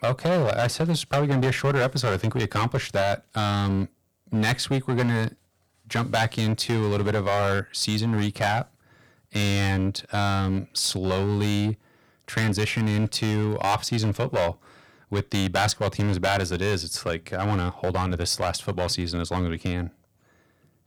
Okay. I said this is probably going to be a shorter episode. I think we accomplished that. Um, next week, we're going to jump back into a little bit of our season recap. And um, slowly transition into off-season football. With the basketball team as bad as it is, it's like I want to hold on to this last football season as long as we can.